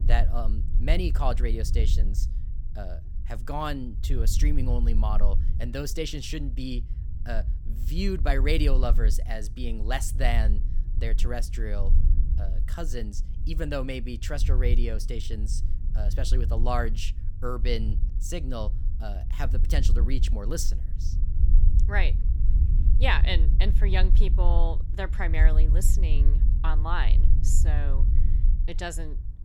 that um, many college radio stations uh, have gone to a streaming only model. And those stations shouldn't be uh, viewed by radio lovers as being less than their terrestrial uh, cousins, even though maybe terrestrial radio stations. Uh, especially with a large urban signal, uh, have the potential to reach more listeners. Right. Yeah, and and for young people, they're primarily listening online, so it doesn't